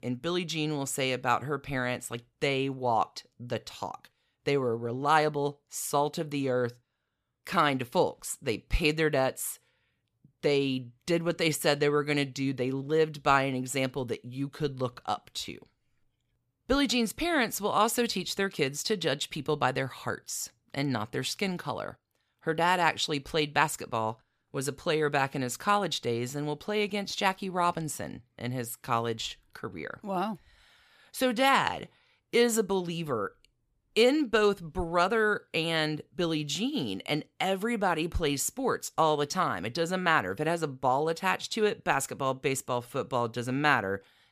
And Billie Jean will say about her parents, like they walked the talk. They were reliable, salt of the earth, kind of folks. They paid their debts. They did what they said they were going to do. They lived by an example that you could look up to. Billie Jean's parents will also teach their kids to judge people by their hearts and not their skin color. Her dad actually played basketball, was a player back in his college days, and will play against Jackie Robinson in his college career. Wow. So, dad is a believer in. In both brother and Billie Jean, and everybody plays sports all the time. It doesn't matter if it has a ball attached to it basketball, baseball, football doesn't matter.